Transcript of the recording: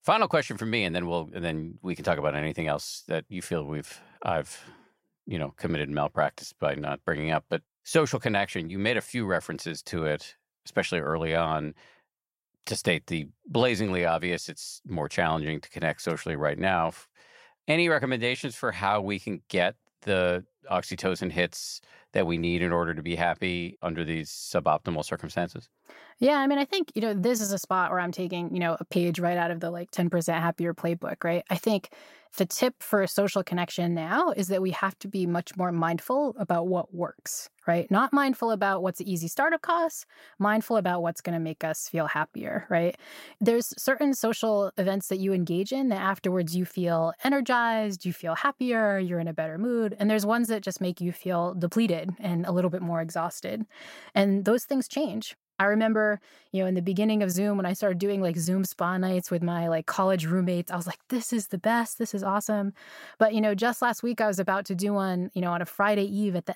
Final question for me, and then we'll and then we can talk about anything else that you feel we've I've you know committed malpractice by not bringing up, but. Social connection, you made a few references to it, especially early on. To state the blazingly obvious, it's more challenging to connect socially right now. Any recommendations for how we can get the oxytocin hits? that we need in order to be happy under these suboptimal circumstances yeah i mean i think you know this is a spot where i'm taking you know a page right out of the like 10% happier playbook right i think the tip for a social connection now is that we have to be much more mindful about what works right not mindful about what's the easy startup cost mindful about what's going to make us feel happier right there's certain social events that you engage in that afterwards you feel energized you feel happier you're in a better mood and there's ones that just make you feel depleted and a little bit more exhausted. And those things change. I remember, you know, in the beginning of Zoom, when I started doing like Zoom spa nights with my like college roommates, I was like, this is the best. This is awesome. But, you know, just last week, I was about to do one, you know, on a Friday Eve at the